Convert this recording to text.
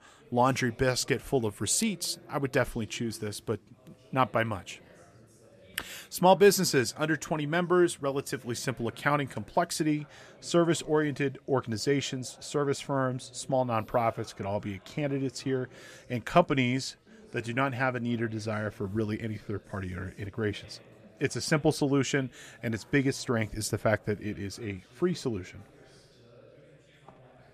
laundry basket full of receipts, I would definitely choose this, but not by much. Small businesses under 20 members, relatively simple accounting complexity, service oriented organizations, service firms, small nonprofits could all be candidates here, and companies that do not have a need or desire for really any third party integrations. It's a simple solution, and its biggest strength is the fact that it is a free solution.